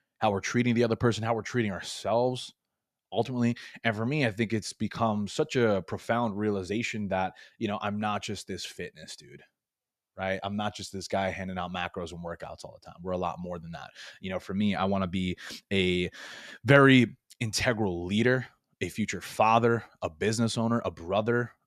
how we're treating the other person how we're treating ourselves ultimately and for me i think it's become such a profound realization that you know i'm not just this fitness dude right i'm not just this guy handing out macros and workouts all the time we're a lot more than that you know for me i want to be a very Integral leader, a future father, a business owner, a brother,